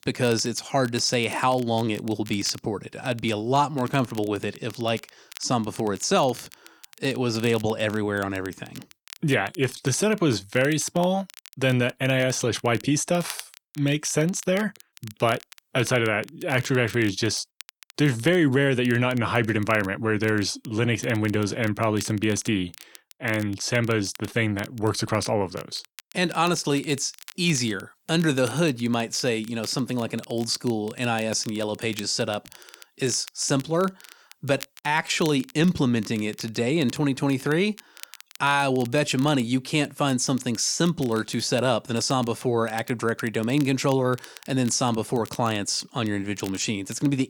because it's hard to say how long it will be supported. I'd be a lot more comfortable with it if, like some before itself, it was available everywhere on everything. Yeah, if the setup was very small, then the NIS YP stuff makes sense there. But outside of that, Active Directory is just they're very rare that you're not in a hybrid environment where there's linux and windows and probably some bsd and samba is the thing that works across all of those and honestly it's easier under the hood you might say you know something like an old school nis and yellow pages setup is simpler but actually implementing it today in 2023 i will bet you money you can't find something simpler to set up than a samba 4 active directory domain controller and then samba 4 clients on your individual machines it's going to be the